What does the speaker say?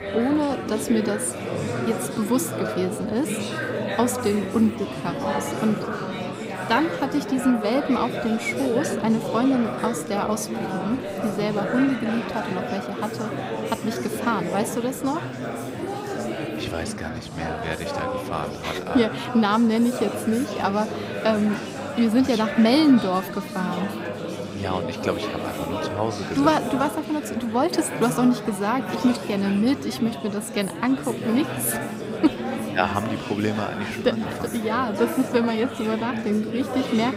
ohne dass mir das jetzt bewusst gewesen ist, aus dem Unglück heraus. Und dann hatte ich diesen Welpen auf dem Schoß, eine Freundin aus der Ausbildung, die selber Hunde geliebt hat und auch welche hatte, hat mich gefahren. Weißt du das noch? Ich weiß gar nicht mehr, wer dich da gefahren hat. Ja, Namen nenne ich jetzt nicht, aber ähm, wir sind aber ja nach Mellendorf gefahren. Ja, und ich glaube, ich habe einfach nur zu Hause gesagt. Du, war, du warst einfach nur zu Du wolltest, du hast auch nicht gesagt, ich möchte gerne mit, ich möchte mir das gerne angucken, nix. Da haben die Probleme eigentlich schon angefangen. Ja, das ist, wenn man jetzt drüber nachdenkt, richtig